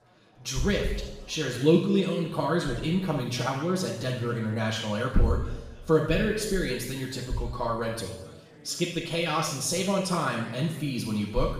Drift shares locally owned cars with incoming travelers at Denver International Airport for a better experience than your typical car rental. Skip the chaos and save on time and fees when you book,